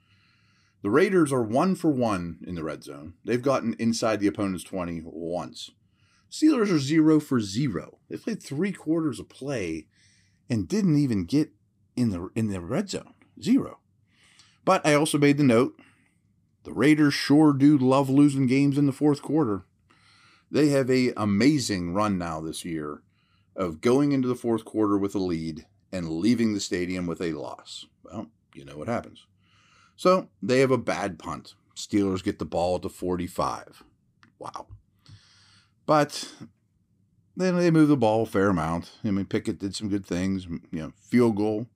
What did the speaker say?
The Raiders are 1 for 1 in the red zone. They've gotten inside the opponent's 20 once. Steelers are 0 for 0. They played 3 quarters of play and didn't even get in the in the red zone. 0. But I also made the note, the Raiders sure do love losing games in the fourth quarter. They have a amazing run now this year of going into the fourth quarter with a lead and leaving the stadium with a loss. Well, You know what happens. So they have a bad punt. Steelers get the ball at the 45. Wow. But then they move the ball a fair amount. I mean, Pickett did some good things. You know, field goal.